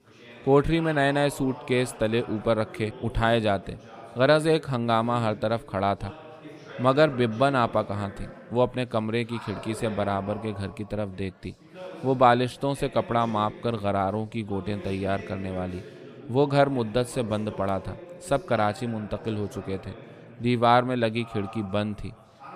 کوٹھری میں نئے نئے سوٹ کیس تلے اوپر رکھے اٹھائے جاتے غرض ایک ہنگامہ ہر طرف کھڑا تھا مگر ببن آپا کہاں تھی وہ اپنے کمرے کی کھڑکی سے برابر کے گھر کی طرف دیکھتی وہ بالشتوں سے کپڑا ماپ کر غراروں کی گوٹیں تیار کرنے والی وہ گھر مدت سے بند پڑا تھا سب کراچی منتقل ہو چکے تھے دیوار میں لگی کھڑکی بند تھی